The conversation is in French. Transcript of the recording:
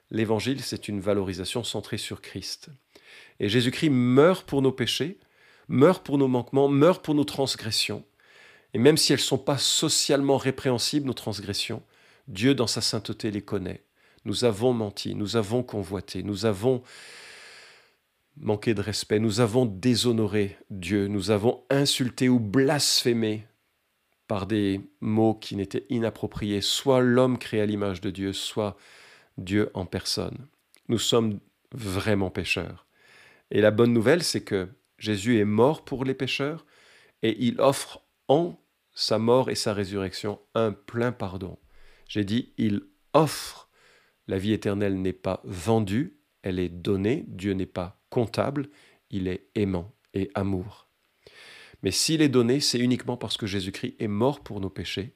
l'évangile c'est une valorisation centrée sur christ et jésus-christ meurt pour nos péchés meurt pour nos manquements meurt pour nos transgressions et même si elles ne sont pas socialement répréhensibles nos transgressions dieu dans sa sainteté les connaît nous avons menti nous avons convoité nous avons manqué de respect nous avons déshonoré dieu nous avons insulté ou blasphémé par des mots qui n'étaient inappropriés, soit l'homme créé à l'image de Dieu, soit Dieu en personne. Nous sommes vraiment pécheurs. Et la bonne nouvelle, c'est que Jésus est mort pour les pécheurs, et il offre en sa mort et sa résurrection un plein pardon. J'ai dit, il offre. La vie éternelle n'est pas vendue, elle est donnée. Dieu n'est pas comptable, il est aimant et amour. Mais s'il est donné, c'est uniquement parce que Jésus-Christ est mort pour nos péchés.